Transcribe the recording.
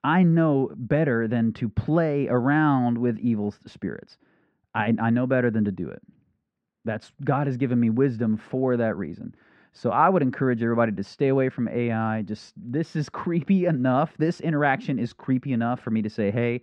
I know better than to play around with evil spirits, I, I know better than to do it. That's God has given me wisdom for that reason. So I would encourage everybody to stay away from AI. Just this is creepy enough. This interaction is creepy enough for me to say, "Hey,